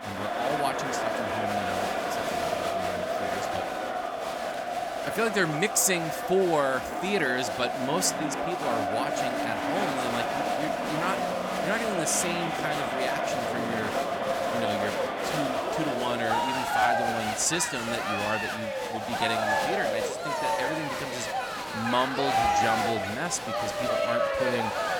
And we're all watching stuff from home now, except for you, Bill. I know you go know to the theaters, but I feel like they're mixing for theaters. But most of these people are watching at home. and like you, you're you're not you're not getting the same kind of reaction from your you know your two two to one or even five to one system that you are that you would be getting in a the theater and i just think that everything becomes this mumbled jumbled mess because people aren't putting